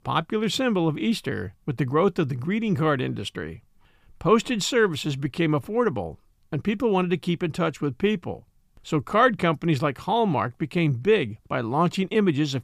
popular symbol of Easter with the growth of the greeting card industry. Postage services became affordable, and people wanted to keep in touch with people. So, card companies like Hallmark became big by launching images of